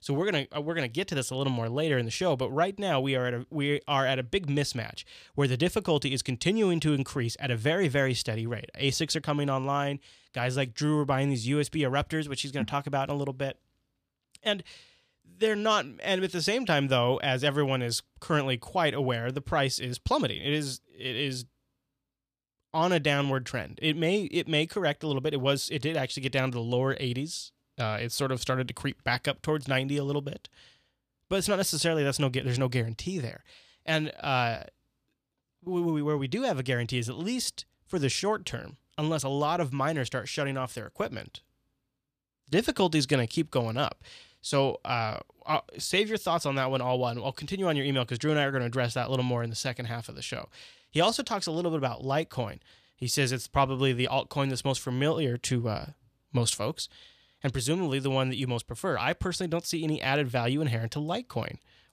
So we're gonna we're gonna get to this a little more later in the show, but right now we are at a we are at a big mismatch where the difficulty is continuing to increase at a very, very steady rate. ASICs are coming online, guys like Drew are buying these USB eruptors, which he's gonna Mm -hmm. talk about in a little bit. And they're not and at the same time though, as everyone is currently quite aware, the price is plummeting. It is it is on a downward trend it may it may correct a little bit it was it did actually get down to the lower 80s uh it sort of started to creep back up towards 90 a little bit but it's not necessarily that's no there's no guarantee there and uh we, we, where we do have a guarantee is at least for the short term unless a lot of miners start shutting off their equipment difficulty is going to keep going up so uh I'll save your thoughts on that one all one i'll continue on your email because drew and i are going to address that a little more in the second half of the show he also talks a little bit about Litecoin. He says it's probably the altcoin that's most familiar to uh, most folks and presumably the one that you most prefer. I personally don't see any added value inherent to Litecoin